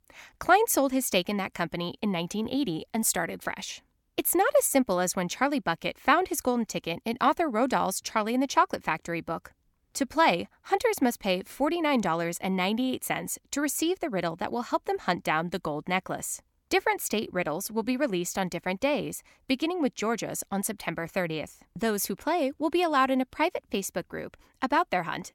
Klein sold his stake in that company in 1980 and started fresh. It's not as simple as when Charlie Bucket found his golden ticket in author Rodahl's Charlie and the Chocolate Factory book. To play, hunters must pay $49.98 to receive the riddle that will help them hunt down the gold necklace. Different state riddles will be released on different days, beginning with Georgia's on September 30th. Those who play will be allowed in a private Facebook group about their hunt,